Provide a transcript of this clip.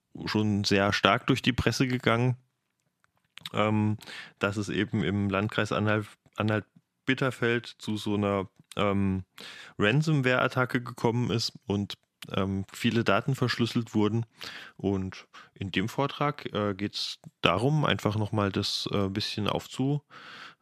schon sehr stark durch die Presse gegangen, ähm, dass es eben im Landkreis Anhalt, Anhalt-Bitterfeld zu so einer ähm, Ransomware-Attacke gekommen ist und viele daten verschlüsselt wurden und in dem vortrag äh, geht es darum einfach noch mal das äh, bisschen aufzu